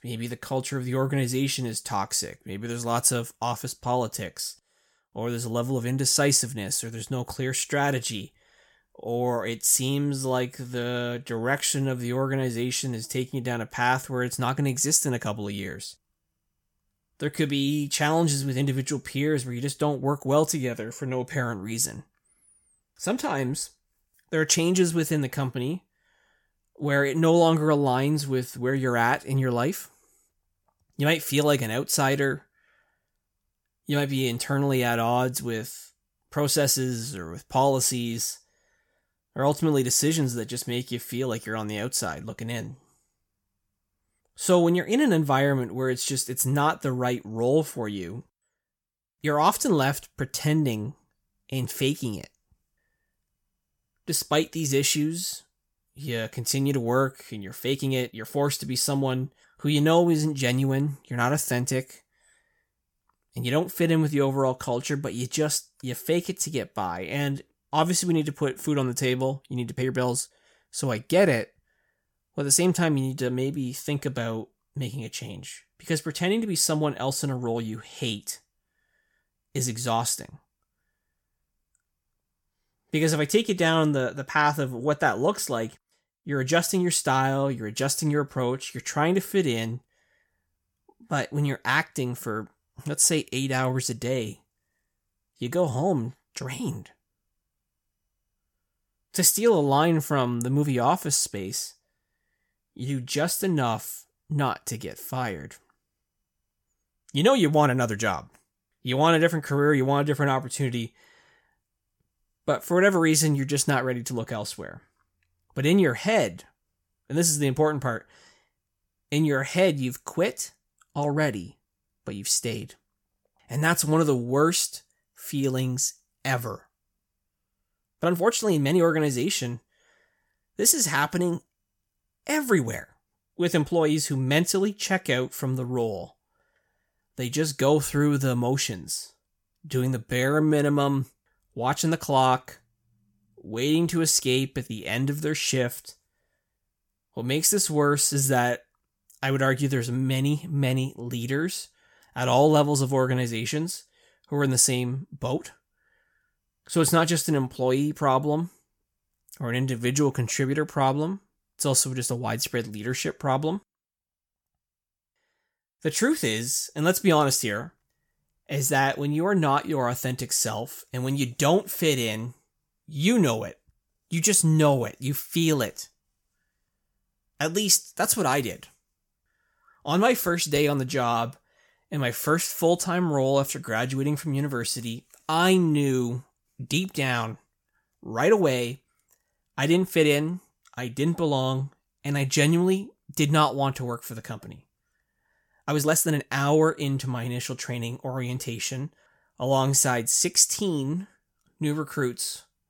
Maybe the culture of the organization is toxic. Maybe there's lots of office politics. Or there's a level of indecisiveness. Or there's no clear strategy. Or it seems like the direction of the organization is taking you down a path where it's not going to exist in a couple of years. There could be challenges with individual peers where you just don't work well together for no apparent reason. Sometimes there are changes within the company where it no longer aligns with where you're at in your life. You might feel like an outsider. You might be internally at odds with processes or with policies or ultimately decisions that just make you feel like you're on the outside looking in so when you're in an environment where it's just it's not the right role for you you're often left pretending and faking it despite these issues you continue to work and you're faking it you're forced to be someone who you know isn't genuine you're not authentic and you don't fit in with the overall culture but you just you fake it to get by and obviously we need to put food on the table you need to pay your bills so i get it well, at the same time, you need to maybe think about making a change because pretending to be someone else in a role you hate is exhausting. Because if I take you down the, the path of what that looks like, you're adjusting your style, you're adjusting your approach, you're trying to fit in. But when you're acting for, let's say, eight hours a day, you go home drained. To steal a line from the movie Office Space, you do just enough not to get fired you know you want another job you want a different career you want a different opportunity but for whatever reason you're just not ready to look elsewhere but in your head and this is the important part in your head you've quit already but you've stayed and that's one of the worst feelings ever but unfortunately in many organizations this is happening everywhere with employees who mentally check out from the role they just go through the motions doing the bare minimum watching the clock waiting to escape at the end of their shift what makes this worse is that i would argue there's many many leaders at all levels of organizations who are in the same boat so it's not just an employee problem or an individual contributor problem also, just a widespread leadership problem. The truth is, and let's be honest here, is that when you are not your authentic self and when you don't fit in, you know it. You just know it. You feel it. At least that's what I did. On my first day on the job and my first full time role after graduating from university, I knew deep down right away I didn't fit in. I didn't belong, and I genuinely did not want to work for the company. I was less than an hour into my initial training orientation alongside 16 new recruits